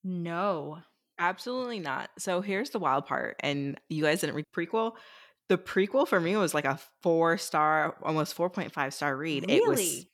No, absolutely not. So here's the wild part and you guys didn't read prequel. The prequel for me was like a four star almost 4.5 star read. Really? It was